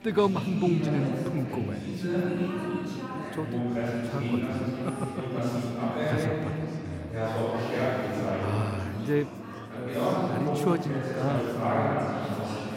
봉지는 품고 가야지. 어, 저도 사올것 같은데요. 가슴 파괴. 예. 아, 이제, 어, 날이 추워지니까, 예.